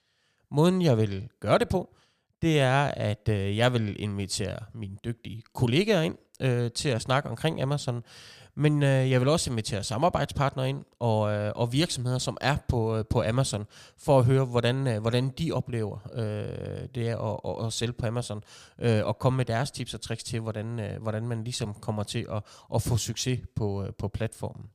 Måden jeg vil gøre det på, det er, at jeg vil invitere mine dygtige kollegaer ind, til at snakke omkring Amazon, men øh, jeg vil også invitere samarbejdspartnere ind og, øh, og virksomheder, som er på, øh, på Amazon, for at høre hvordan øh, hvordan de oplever øh, det at at, at sælge på Amazon øh, og komme med deres tips og tricks til hvordan, øh, hvordan man ligesom kommer til at, at få succes på øh, på platformen.